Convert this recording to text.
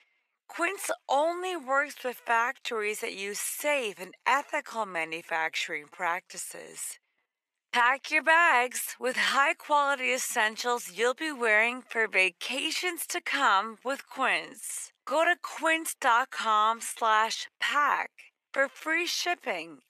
Quince only works with factories that use safe and ethical manufacturing practices. Pack your bags with high-quality essentials you'll be wearing for vacations to come with Quince. Go to quince.com/pack for free shipping